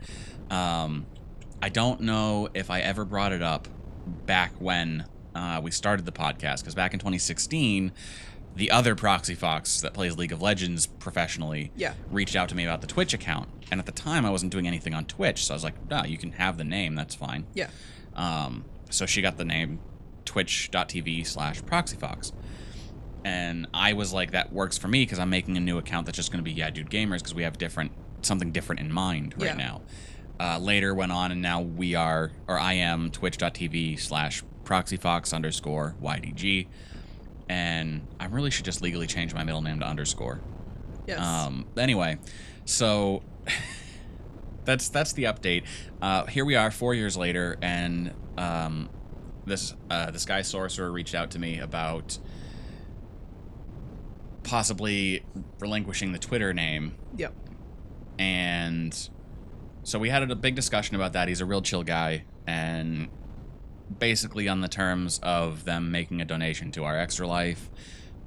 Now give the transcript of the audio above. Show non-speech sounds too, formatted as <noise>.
I don't know if I ever brought it up back when uh, we started the podcast. Cause back in 2016, the other Proxy Fox that plays League of Legends professionally yeah. reached out to me about the Twitch account. And at the time I wasn't doing anything on Twitch, so I was like, nah, you can have the name, that's fine. Yeah. Um, so she got the name twitch.tv slash proxy fox. And I was like, that works for me, because I'm making a new account that's just gonna be yeah, dude gamers, cause we have different something different in mind right yeah. now. Uh, later went on and now we are or I am twitch.tv slash proxyfox underscore ydg. And I really should just legally change my middle name to underscore. Yes. Um anyway, so <laughs> that's that's the update. Uh here we are four years later, and um this uh the sky sorcerer reached out to me about Possibly relinquishing the Twitter name. Yep. And so we had a big discussion about that. He's a real chill guy and basically on the terms of them making a donation to our extra life